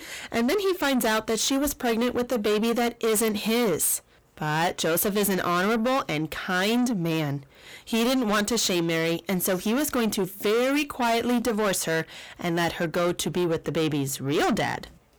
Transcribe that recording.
and then he finds out that she was pregnant with a baby that isn't his. But Joseph is an honorable and kind man. He didn't want to shame Mary, and so he was going to very quietly divorce her and let her go to be with the baby's real dad.